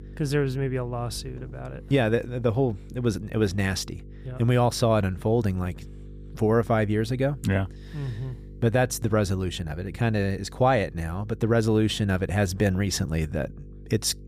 Because there was maybe a lawsuit about it. Yeah, the, the whole it was it was nasty, yep. and we all saw it unfolding like four or five years ago. Yeah. yeah. Mm-hmm. But that's the resolution of it. It kind of is quiet now, but the resolution of it has been recently that it's